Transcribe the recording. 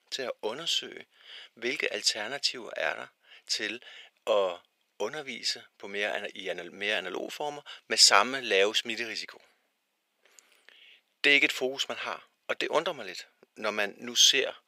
til at undersøge, hvilke alternativer er der til at undervise på mere, i mere analoge former med samme lave smitterisiko. Det er ikke et fokus, man har. Og det undrer mig lidt, når man nu ser,